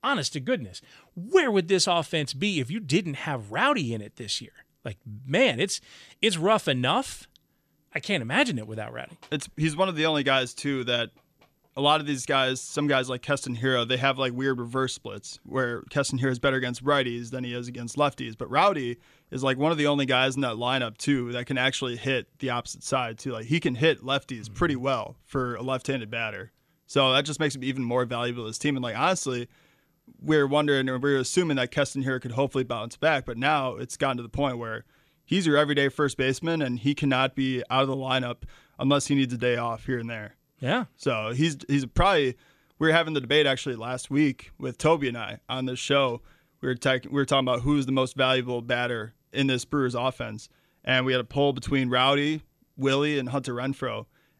honest to goodness, where would this offense be if you didn't have Rowdy in it this year? Like, man, it's it's rough enough. I can't imagine it without Rowdy. It's he's one of the only guys too that. A lot of these guys, some guys like Keston Hero, they have like weird reverse splits where Keston Hero is better against righties than he is against lefties. But Rowdy is like one of the only guys in that lineup, too, that can actually hit the opposite side, too. Like he can hit lefties Mm -hmm. pretty well for a left handed batter. So that just makes him even more valuable to this team. And like, honestly, we're wondering or we're assuming that Keston Hero could hopefully bounce back. But now it's gotten to the point where he's your everyday first baseman and he cannot be out of the lineup unless he needs a day off here and there. Yeah, so he's he's probably we were having the debate actually last week with Toby and I on this show we were talking we were talking about who's the most valuable batter in this Brewers offense and we had a poll between Rowdy Willie and Hunter Renfro